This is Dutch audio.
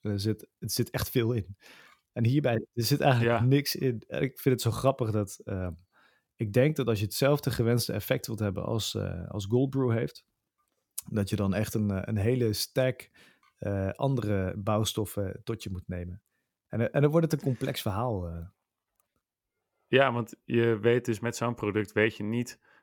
En er zit, het zit echt veel in... En hierbij er zit eigenlijk ja. niks in. Ik vind het zo grappig dat uh, ik denk dat als je hetzelfde gewenste effect wilt hebben als, uh, als Goldbrew heeft, dat je dan echt een, een hele stack uh, andere bouwstoffen tot je moet nemen. En, en dan wordt het een complex verhaal. Uh. Ja, want je weet dus met zo'n product, weet je niet